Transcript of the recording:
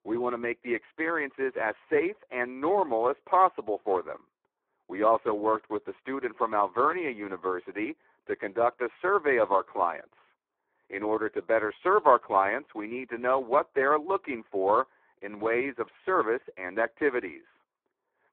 We want to make the experiences as safe and normal as possible for them. We also worked with a student from Alvernia University to conduct a survey of our clients. In order to better serve our clients, we need to know what they are looking for in ways of service and activities.